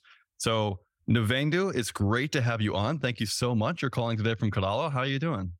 So, Navendu, it's great to have you on. Thank you so much. You're calling today from Kadala. How are you doing?